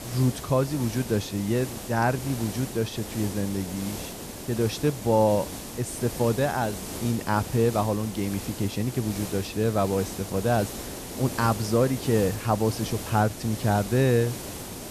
رودکازی وجود داشته یه دردی وجود داشته توی زندگیش که داشته با استفاده از این اپه و حالا اون گیمیفیکشنی که وجود داشته و با استفاده از اون ابزاری که حواسش رو پرت میکرده